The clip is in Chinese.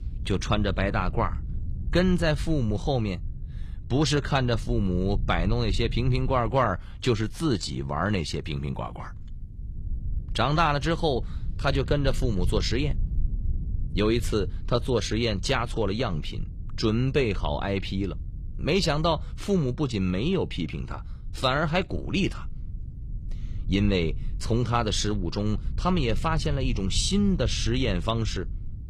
就穿着白大褂，跟在父母后面，不是看着父母摆弄那些瓶瓶罐罐，就是自己玩那些瓶瓶罐罐。长大了之后。他就跟着父母做实验。有一次，他做实验加错了样品，准备好 IP 了。没想到，父母不仅没有批评他，反而还鼓励他，因为从他的失误中，他们也发现了一种新的实验方式